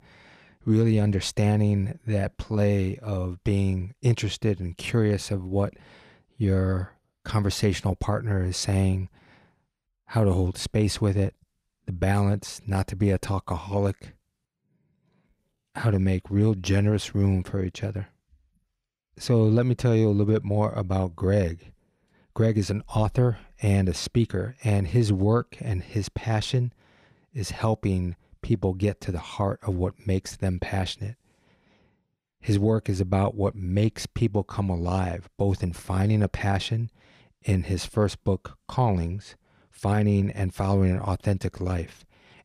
really understanding that play of being interested and curious of what your conversational partner is saying, how to hold space with it, the balance, not to be a talkaholic, how to make real generous room for each other. So, let me tell you a little bit more about Greg. Greg is an author and a speaker, and his work and his passion is helping people get to the heart of what makes them passionate. His work is about what makes people come alive, both in finding a passion in his first book, Callings, Finding and Following an Authentic Life,